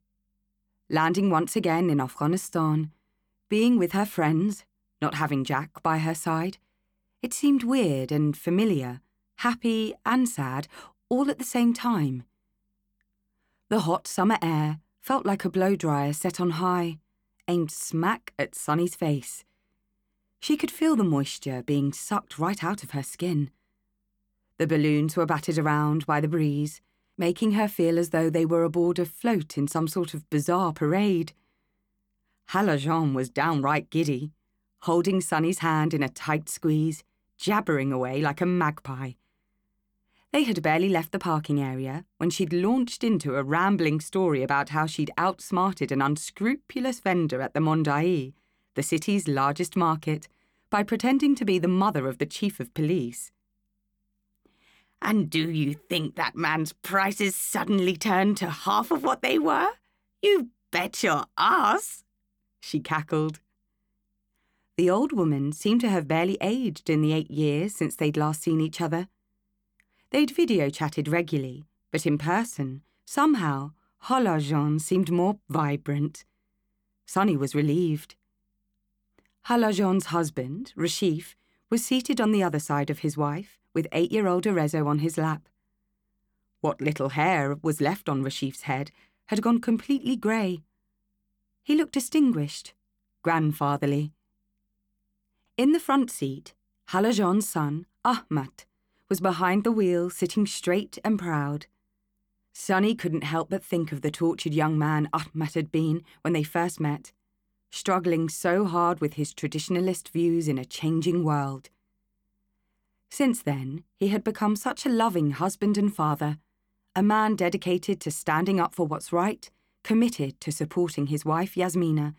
landing once again in afghanistan being with her friends not having jack by her side it seemed weird and familiar happy and sad all at the same time. the hot summer air felt like a blow dryer set on high aimed smack at sonny's face she could feel the moisture being sucked right out of her skin the balloons were battered around by the breeze making her feel as though they were aboard a float in some sort of bizarre parade hallajan was downright giddy holding Sonny's hand in a tight squeeze jabbering away like a magpie they had barely left the parking area when she'd launched into a rambling story about how she'd outsmarted an unscrupulous vendor at the mondai the city's largest market by pretending to be the mother of the chief of police and do you think that man's prices suddenly turned to half of what they were you bet your ass she cackled the old woman seemed to have barely aged in the eight years since they'd last seen each other they'd video chatted regularly but in person somehow hallajohn seemed more vibrant sonny was relieved hallajohn's husband rashif was seated on the other side of his wife, with eight year old Arezzo on his lap. What little hair was left on Rashif's head had gone completely grey. He looked distinguished, grandfatherly. In the front seat, Halajon's son Ahmad was behind the wheel, sitting straight and proud. Sonny couldn't help but think of the tortured young man Ahmad had been when they first met. Struggling so hard with his traditionalist views in a changing world. Since then, he had become such a loving husband and father, a man dedicated to standing up for what's right, committed to supporting his wife Yasmina